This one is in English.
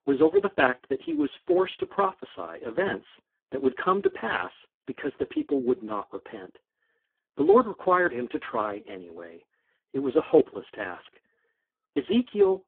was over the fact that he was forced to prophesy events that would come to pass because the people would not repent the lord required him to try anyway it was a hopeless task ezekiel